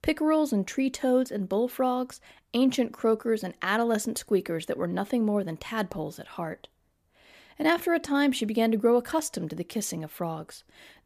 pickerels and tree toads and bullfrogs, ancient croakers and adolescent squeakers that were nothing more than tadpoles at heart. And after a time, she began to grow accustomed to the kissing of frogs.